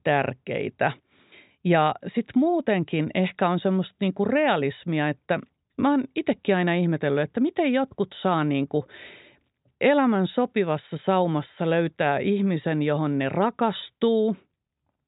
tärkeitä. Ja sitten muutenkin ehkä on semmoista niin realismia, että mä oon itsekin aina ihmetellyt, että miten jotkut saa niin kuin, Elämän sopivassa saumassa löytää ihmisen, johon ne rakastuu,